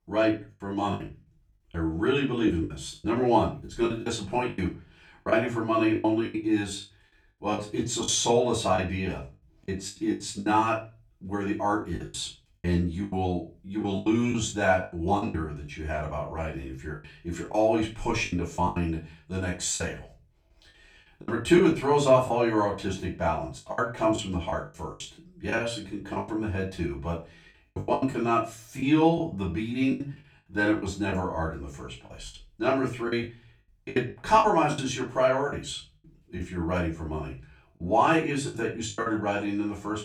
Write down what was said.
write for money. I really believe in this. Number one, it's gonna disappoint you writing for money only is well it's, it's a soulless idea it's it's not where the art is and you will you will lose that wonder that you had about writing if you're if you're always pushing to find the next sale number two it throws off all your artistic balance art comes from the heart first yes it can come from the head too but if one cannot feel the beating then it was never art in the first place number three it compromises your priorities if you're writing for money. Why is it that you started writing in the first